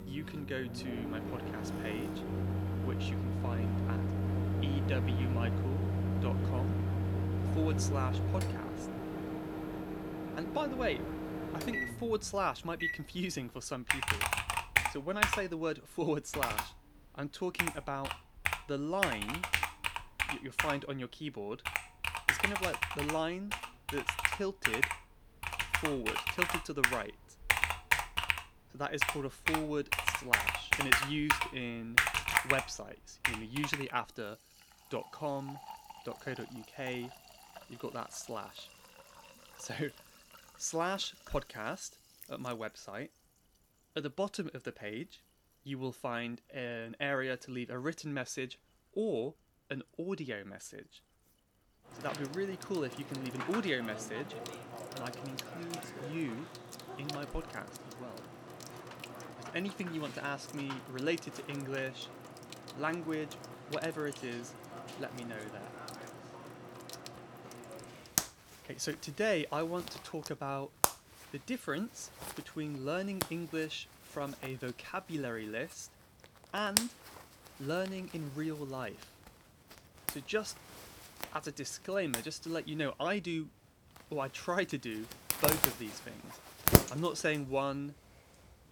you can go to my podcast page, which you can find at ewmichael.com forward slash podcast. And by the way, I think forward slash might be confusing for some people. So, when I say the word forward slash, I'm talking about the line you'll find on your keyboard. It's kind of like the line that's tilted forward tilted to the right so that is called a forward slash and it's used in websites you know usually after com.co.uk you've got that slash so slash podcast at my website at the bottom of the page you will find an area to leave a written message or an audio message so that would be really cool if you can leave an audio message and I can include you in my podcast as well. So if there's anything you want to ask me related to English, language, whatever it is, let me know there. Okay, so today I want to talk about the difference between learning English from a vocabulary list and learning in real life. So, just as a disclaimer, just to let you know, I do. Or, oh, I try to do both of these things. I'm not saying one